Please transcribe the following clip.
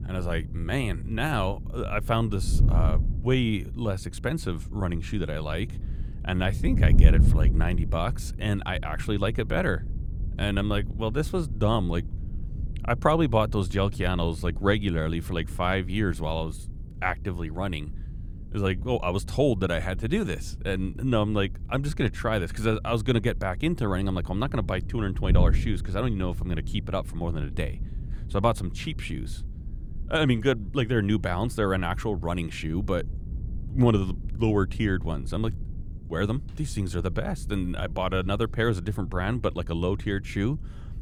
And I was like, man, now I found this uh, way less expensive running shoe that I like. And I think I get it for like 90 bucks and I actually like it better. And I'm like, well, this was dumb. Like, I probably bought those gel kianos like regularly for like five years while I was actively running. It's like, oh, well, I was told that I had to do this. And no, I'm like, I'm just going to try this because I, I was going to get back into running. I'm like, well, I'm not going to buy $220 shoes because I don't even know if I'm going to keep it up for more than a day. So I bought some cheap shoes. I mean, good. Like, they're a new balance. They're an actual running shoe, but one of the lower tiered ones. I'm like, wear them. These things are the best. And I bought another pair. as a different brand, but like a low tiered shoe.